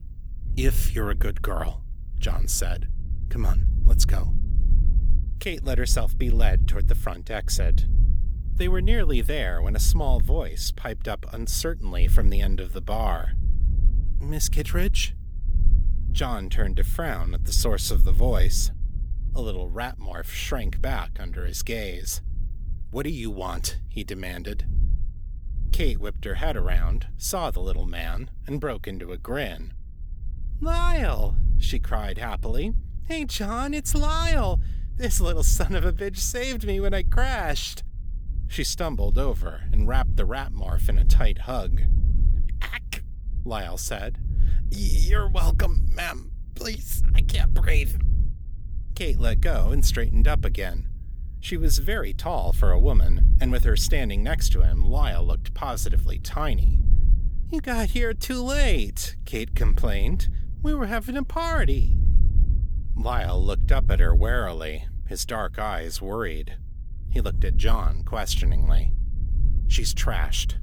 If you're a good girl, John said, "Come on, let's go." Kate let herself be led toward the front exit. They were nearly there when a small voice piped up uncertainly from the end of the bar. Miss Kittredge John turned to frown at the source of the voice. A little ratmorph shrank back under his gaze. What do you want? he demanded. Kate whipped her head around, saw the little man, and broke into a grin. Lyle! she cried happily. Hey, John, it's Lyle! This little son of a bitch saved me when I crashed! She stumbled over and wrapped the rat morph in a tight hug. Ack! Lyle said. You're welcome, ma'am. Please, I can't breathe. Kate let go and straightened up again. She was very tall for a woman, and with her standing next to him, Lyle looked positively tiny. You got here too late! Kate complained. We were having a party! Lyle looked up at her warily, his dark eyes worried. He looked at John questioningly. She's trashed,